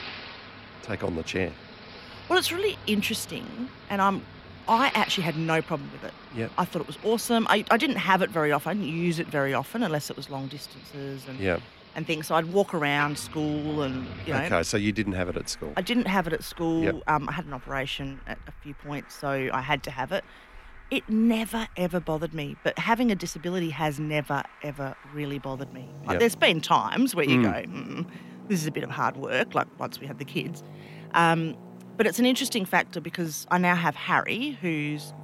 Take on the chair well, it's really interesting, and i'm I actually had no problem with it, yeah, I thought it was awesome i i didn't have it very often, I didn't use it very often unless it was long distances and yep. and things so i'd walk around school and you know. okay, so you didn't have it at school i didn't have it at school yep. um, I had an operation at a few points, so I had to have it. It never ever bothered me, but having a disability has never ever really bothered me like, yep. there's been times where you mm. go hmm this is a bit of hard work like once we had the kids um, but it's an interesting factor because i now have harry who's